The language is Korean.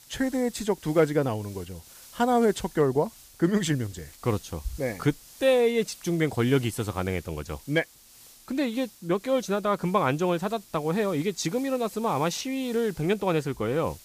최대의 치적두 가지가 나오는 거죠. 하나회 첫결과 금융실명제. 그렇죠. 네. 그때에 집중된 권력이 있어서 가능했던 거죠. 네. 근데 이게 몇 개월 지나다가 금방 안정을 찾았다고 해요. 이게 지금 일어났으면 아마 시위를 100년 동안 했을 거예요.